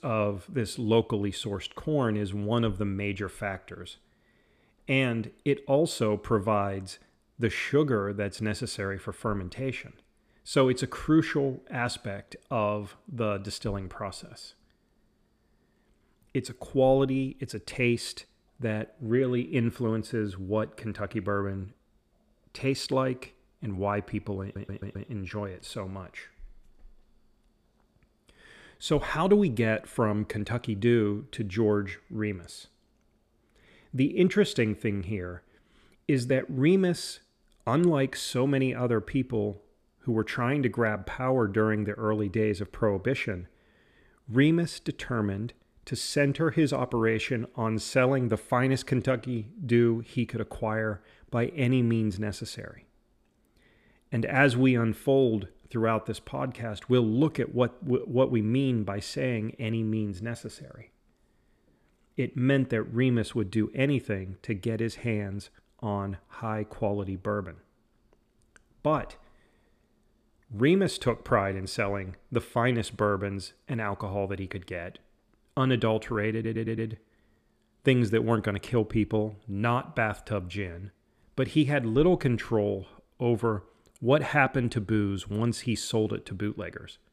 of this locally sourced corn is one of the major factors. And it also provides the sugar that's necessary for fermentation. So it's a crucial aspect of the distilling process. It's a quality, it's a taste that really influences what Kentucky bourbon tastes like and why people enjoy it so much. So, how do we get from Kentucky Dew to George Remus? The interesting thing here is that Remus, unlike so many other people who were trying to grab power during the early days of prohibition, Remus determined to center his operation on selling the finest Kentucky dew he could acquire by any means necessary. And as we unfold throughout this podcast, we'll look at what what we mean by saying any means necessary. It meant that Remus would do anything to get his hands on high quality bourbon. But Remus took pride in selling the finest bourbons and alcohol that he could get, unadulterated, things that weren't going to kill people, not bathtub gin. But he had little control over what happened to booze once he sold it to bootleggers.